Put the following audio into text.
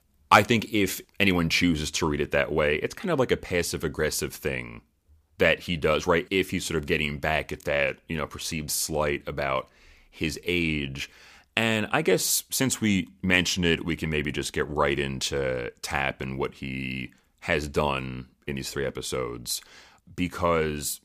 I think if anyone chooses to read it that way, it's kind of like a passive-aggressive thing that he does, right? If he's sort of getting back at that, you know, perceived slight about his age. And I guess since we mentioned it, we can maybe just get right into Tap and what he has done in these three episodes because